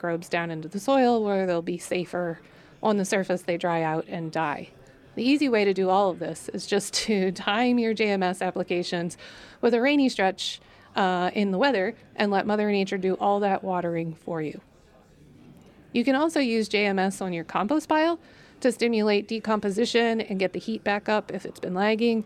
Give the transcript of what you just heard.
down into the soil where they'll be safer on the surface, they dry out and die. The easy way to do all of this is just to time your JMS applications with a rainy stretch uh, in the weather and let Mother Nature do all that watering for you. You can also use JMS on your compost pile to stimulate decomposition and get the heat back up if it's been lagging.